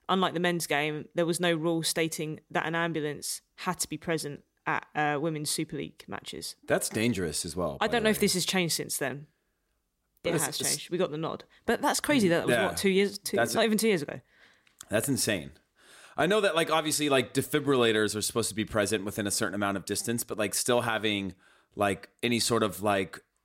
unlike the men's game, there was no rule stating that an ambulance had to be present at uh, women's Super League matches. That's dangerous as well. I don't know if this has changed since then. But but it it's, has changed. It's, we got the nod. But that's crazy that it was, yeah, what, two years? Two, not even two years ago. That's insane. I know that like obviously like defibrillators are supposed to be present within a certain amount of distance, but like still having like any sort of like